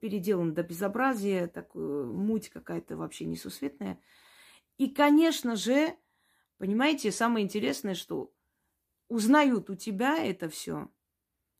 переделан до безобразия, такую муть какая-то вообще несусветная. И, конечно же, понимаете, самое интересное, что узнают у тебя это все,